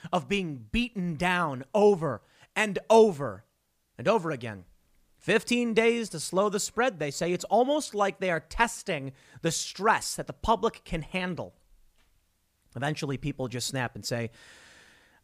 of being beaten down over and over and over again. 15 days to slow the spread they say it's almost like they are testing the stress that the public can handle eventually people just snap and say